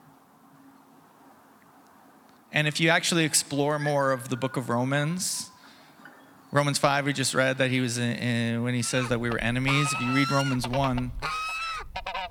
And if you actually explore more of the book of Romans, Romans 5, we just read that he was, in, in, when he says that we were enemies, if you read Romans 1,